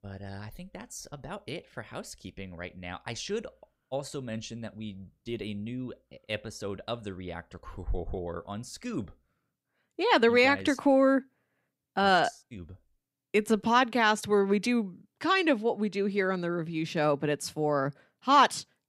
But uh, I think that's about it for housekeeping right now. I should also mention that we did a new episode of the Reactor Corps Ô- Ô- Ô- Ô- on Scoob. Yeah, the you reactor core uh cube. It's a podcast where we do kind of what we do here on the review show but it's for hot